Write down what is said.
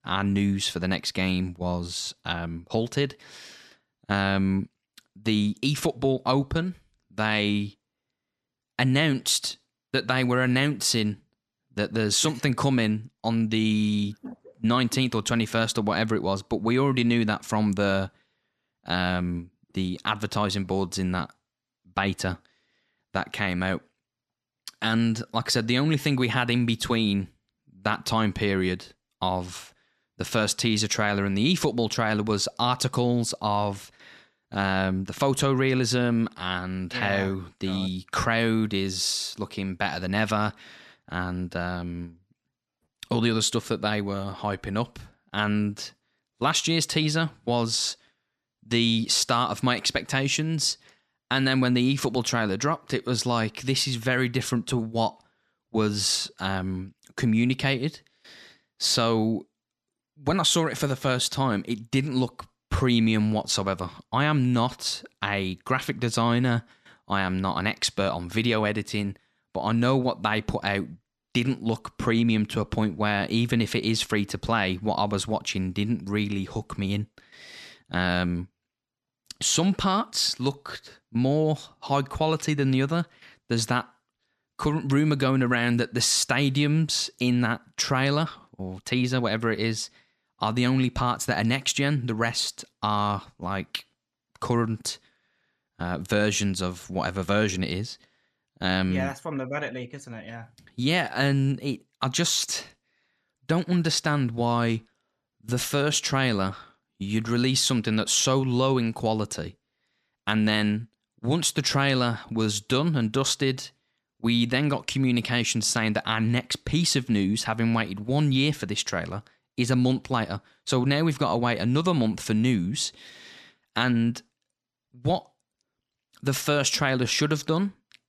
our news for the next game was um, halted. Um, the eFootball Open, they announced that they were announcing that there's something coming on the. Nineteenth or twenty first or whatever it was, but we already knew that from the um the advertising boards in that beta that came out, and like I said, the only thing we had in between that time period of the first teaser trailer and the e football trailer was articles of um the photo realism and oh, how God. the crowd is looking better than ever and um all the other stuff that they were hyping up. And last year's teaser was the start of my expectations. And then when the eFootball trailer dropped, it was like, this is very different to what was um, communicated. So when I saw it for the first time, it didn't look premium whatsoever. I am not a graphic designer, I am not an expert on video editing, but I know what they put out. Didn't look premium to a point where, even if it is free to play, what I was watching didn't really hook me in. Um, some parts looked more high quality than the other. There's that current rumor going around that the stadiums in that trailer or teaser, whatever it is, are the only parts that are next gen. The rest are like current uh, versions of whatever version it is. Um, yeah, that's from the Reddit leak, isn't it? Yeah. Yeah, and it, I just don't understand why the first trailer you'd release something that's so low in quality. And then once the trailer was done and dusted, we then got communications saying that our next piece of news, having waited one year for this trailer, is a month later. So now we've got to wait another month for news. And what the first trailer should have done.